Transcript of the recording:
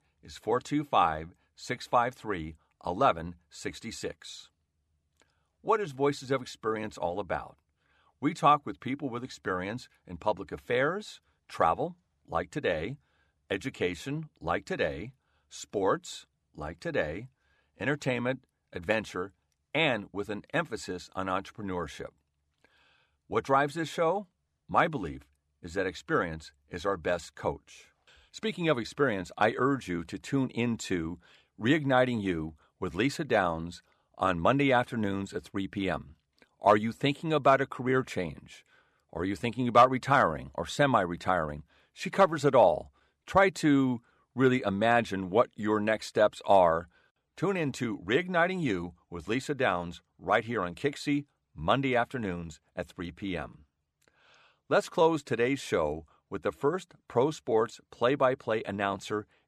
is 425 653 1166. 1166. What is Voices of Experience all about? We talk with people with experience in public affairs, travel, like today, education, like today, sports, like today, entertainment, adventure, and with an emphasis on entrepreneurship. What drives this show? My belief is that experience is our best coach. Speaking of experience, I urge you to tune into Reigniting You. With Lisa Downs on Monday afternoons at 3 p.m. Are you thinking about a career change? Are you thinking about retiring or semi retiring? She covers it all. Try to really imagine what your next steps are. Tune in to Reigniting You with Lisa Downs right here on Kixie, Monday afternoons at 3 p.m. Let's close today's show with the first pro sports play by play announcer